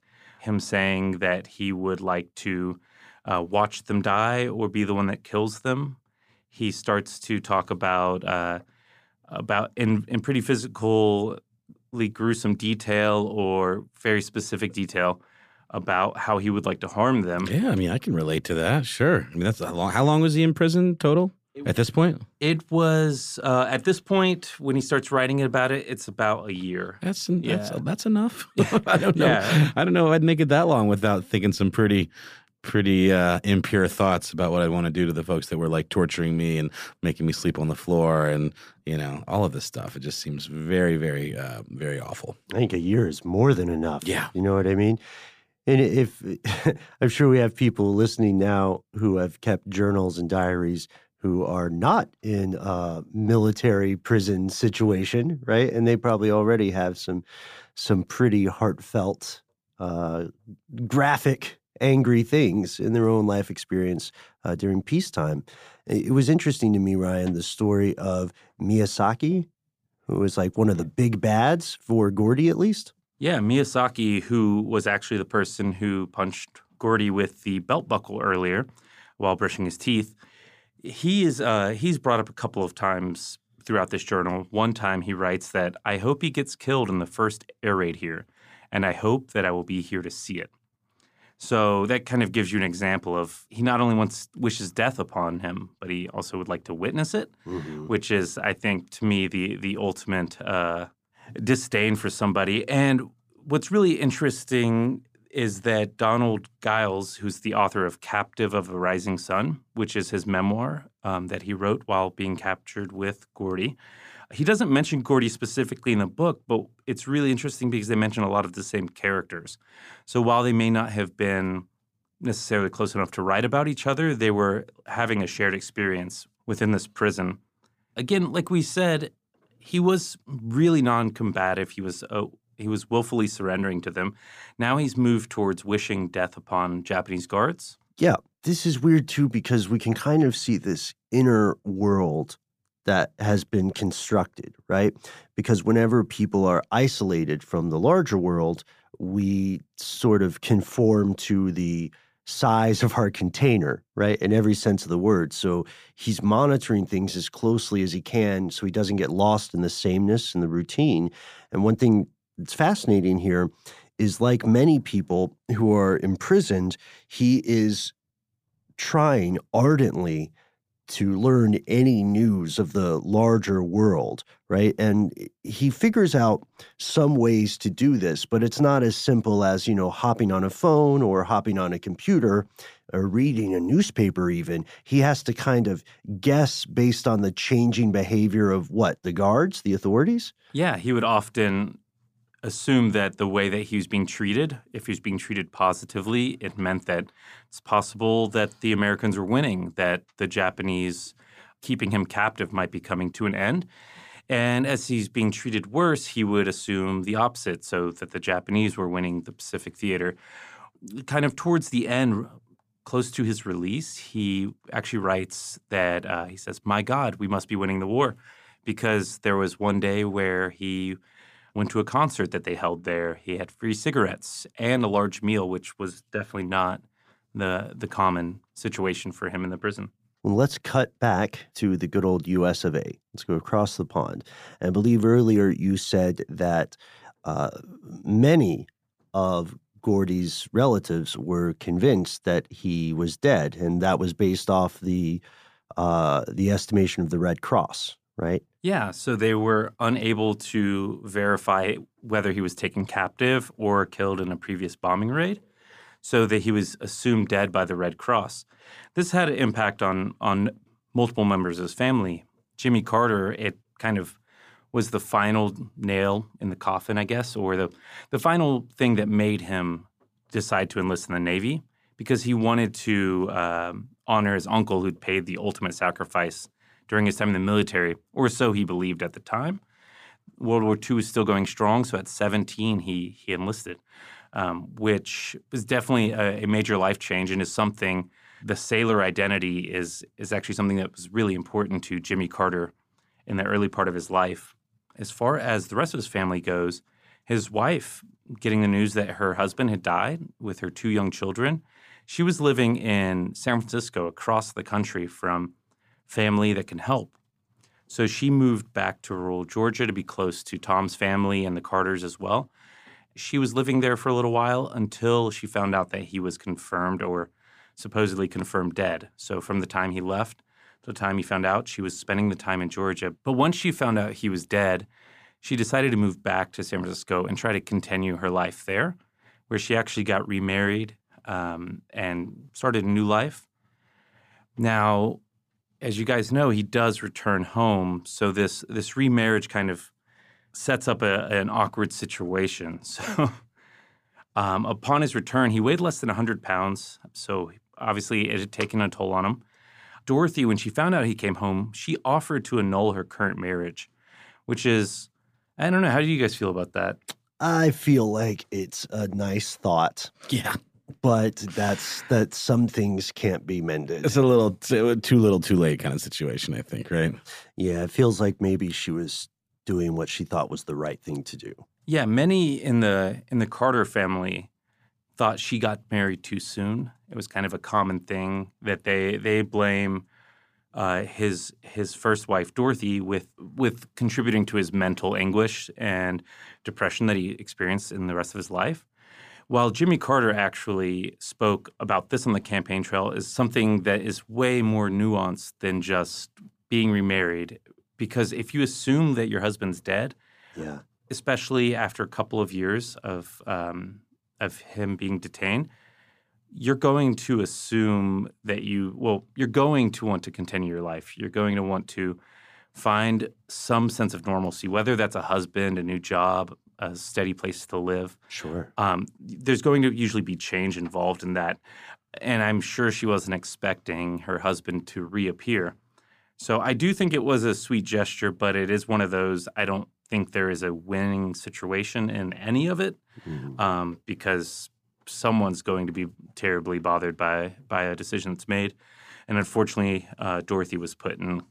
him saying that he would like to uh, watch them die or be the one that kills them. He starts to talk about uh, about in in pretty physically gruesome detail or very specific detail about how he would like to harm them. Yeah, I mean I can relate to that. Sure, I mean that's how long was he in prison total? It, at this point, it was uh, at this point when he starts writing about it, it's about a year. That's, yeah. that's, that's enough. I don't know. Yeah. I don't know. If I'd make it that long without thinking some pretty, pretty uh, impure thoughts about what I want to do to the folks that were like torturing me and making me sleep on the floor and, you know, all of this stuff. It just seems very, very, uh, very awful. I think a year is more than enough. Yeah. You know what I mean? And if I'm sure we have people listening now who have kept journals and diaries. Who are not in a military prison situation, right? And they probably already have some, some pretty heartfelt, uh, graphic, angry things in their own life experience uh, during peacetime. It was interesting to me, Ryan, the story of Miyazaki, who was like one of the big bads for Gordy at least. Yeah, Miyazaki, who was actually the person who punched Gordy with the belt buckle earlier while brushing his teeth. He is—he's uh, brought up a couple of times throughout this journal. One time, he writes that I hope he gets killed in the first air raid here, and I hope that I will be here to see it. So that kind of gives you an example of he not only wants wishes death upon him, but he also would like to witness it, mm-hmm. which is, I think, to me, the the ultimate uh, disdain for somebody. And what's really interesting. Is that Donald Giles, who's the author of *Captive of a Rising Sun*, which is his memoir um, that he wrote while being captured with Gordy? He doesn't mention Gordy specifically in the book, but it's really interesting because they mention a lot of the same characters. So while they may not have been necessarily close enough to write about each other, they were having a shared experience within this prison. Again, like we said, he was really non-combative. He was a He was willfully surrendering to them. Now he's moved towards wishing death upon Japanese guards. Yeah. This is weird, too, because we can kind of see this inner world that has been constructed, right? Because whenever people are isolated from the larger world, we sort of conform to the size of our container, right? In every sense of the word. So he's monitoring things as closely as he can so he doesn't get lost in the sameness and the routine. And one thing. It's fascinating. Here is like many people who are imprisoned, he is trying ardently to learn any news of the larger world, right? And he figures out some ways to do this, but it's not as simple as, you know, hopping on a phone or hopping on a computer or reading a newspaper, even. He has to kind of guess based on the changing behavior of what the guards, the authorities. Yeah, he would often. Assume that the way that he was being treated, if he was being treated positively, it meant that it's possible that the Americans were winning, that the Japanese keeping him captive might be coming to an end. And as he's being treated worse, he would assume the opposite, so that the Japanese were winning the Pacific theater. Kind of towards the end, close to his release, he actually writes that uh, he says, My God, we must be winning the war because there was one day where he went to a concert that they held there. He had free cigarettes and a large meal, which was definitely not the, the common situation for him in the prison. Well, let's cut back to the good old U.S. of A. Let's go across the pond. And I believe earlier you said that uh, many of Gordy's relatives were convinced that he was dead, and that was based off the uh, the estimation of the Red Cross, right? Yeah, so they were unable to verify whether he was taken captive or killed in a previous bombing raid, so that he was assumed dead by the Red Cross. This had an impact on, on multiple members of his family. Jimmy Carter, it kind of was the final nail in the coffin, I guess, or the, the final thing that made him decide to enlist in the Navy because he wanted to uh, honor his uncle who'd paid the ultimate sacrifice. During his time in the military, or so he believed at the time, World War II was still going strong. So at seventeen, he he enlisted, um, which was definitely a, a major life change and is something the sailor identity is is actually something that was really important to Jimmy Carter in the early part of his life. As far as the rest of his family goes, his wife, getting the news that her husband had died with her two young children, she was living in San Francisco, across the country from. Family that can help, so she moved back to rural Georgia to be close to Tom's family and the Carters as well. She was living there for a little while until she found out that he was confirmed or supposedly confirmed dead. So from the time he left to the time he found out, she was spending the time in Georgia. But once she found out he was dead, she decided to move back to San Francisco and try to continue her life there, where she actually got remarried um, and started a new life. Now as you guys know he does return home so this, this remarriage kind of sets up a, an awkward situation so um, upon his return he weighed less than 100 pounds so obviously it had taken a toll on him dorothy when she found out he came home she offered to annul her current marriage which is i don't know how do you guys feel about that i feel like it's a nice thought yeah but that's that some things can't be mended it's a little too, too little too late kind of situation i think right yeah it feels like maybe she was doing what she thought was the right thing to do yeah many in the in the carter family thought she got married too soon it was kind of a common thing that they they blame uh, his his first wife dorothy with with contributing to his mental anguish and depression that he experienced in the rest of his life while Jimmy Carter actually spoke about this on the campaign trail is something that is way more nuanced than just being remarried, because if you assume that your husband's dead, yeah, especially after a couple of years of um, of him being detained, you're going to assume that you well, you're going to want to continue your life. You're going to want to find some sense of normalcy, whether that's a husband, a new job. A steady place to live. Sure, um, there's going to usually be change involved in that, and I'm sure she wasn't expecting her husband to reappear. So I do think it was a sweet gesture, but it is one of those. I don't think there is a winning situation in any of it, mm-hmm. um, because someone's going to be terribly bothered by by a decision that's made. And unfortunately, uh, Dorothy was put in